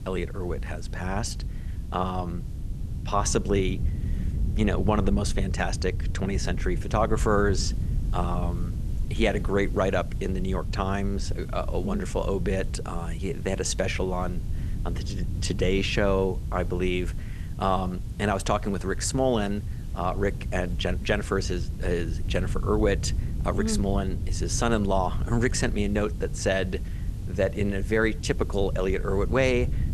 Elliot Irwitt has passed. Um, possibly, you know, one of the most fantastic 20th century photographers. Um, he had a great write up in the New York Times, a, a wonderful mm. obit. Uh, he, they had a special on, on the Today show, I believe. Um, and I was talking with Rick Smolin. Uh, Rick and Gen- Jennifer is his, his Jennifer Irwitt. Uh, mm. Rick Smolin is his son in law. And Rick sent me a note that said that, in a very typical Elliot Irwitt way,